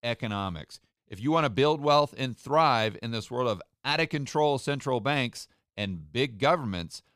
If you want to build wealth and thrive in this world of out-of-control central banks and big governments,